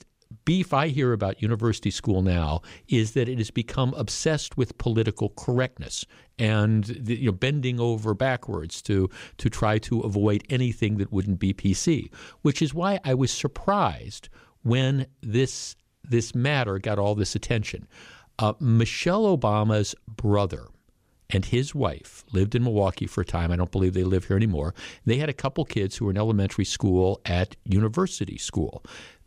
Beef I hear about university school now is that it has become obsessed with political correctness and the, you know, bending over backwards to, to try to avoid anything that wouldn't be PC, which is why I was surprised when this, this matter got all this attention. Uh, Michelle Obama's brother. And his wife lived in Milwaukee for a time. I don't believe they live here anymore. They had a couple kids who were in elementary school at University School.